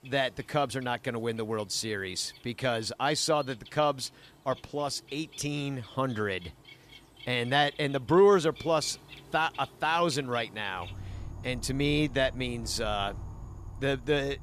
that the cubs are not gonna win the world series because i saw that the cubs are plus 1800 and that and the brewers are plus a thousand right now and to me that means uh the the